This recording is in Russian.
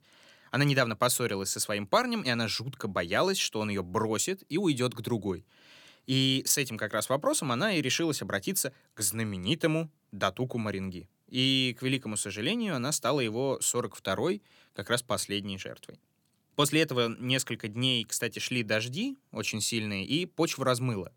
Она недавно поссорилась со своим парнем, и она жутко боялась, что он ее бросит и уйдет к другой. И с этим как раз вопросом она и решилась обратиться к знаменитому Датуку Маринги. И, к великому сожалению, она стала его 42-й, как раз последней жертвой. После этого несколько дней, кстати, шли дожди очень сильные, и почва размыла.